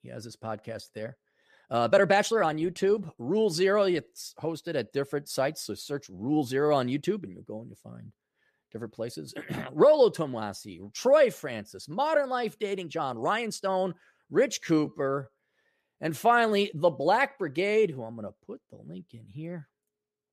He has his podcast there. Uh, Better Bachelor on YouTube. Rule Zero. It's hosted at different sites, so search Rule Zero on YouTube, and you'll go and you find different places. Rolo Tomasi, Troy Francis, Modern Life Dating, John Ryan Stone, Rich Cooper, and finally the Black Brigade. Who I'm gonna put the link in here.